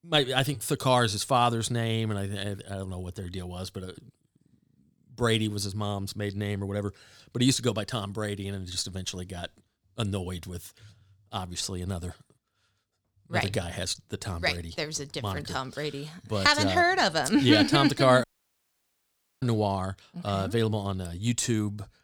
um, uh, my, I think Takar is his father's name, and I, I I don't know what their deal was, but uh, Brady was his mom's maiden name or whatever. But he used to go by Tom Brady, and then just eventually got annoyed with obviously another. Right. The guy has the Tom right. Brady. There's a different moniker. Tom Brady. But, Haven't uh, heard of him. yeah, Tom Takar, Noir, mm-hmm. uh, available on uh, YouTube,